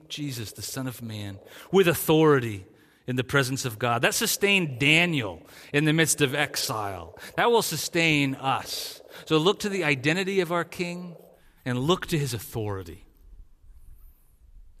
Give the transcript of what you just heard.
Jesus, the Son of Man, with authority in the presence of God. That sustained Daniel in the midst of exile. That will sustain us. So look to the identity of our King and look to his authority.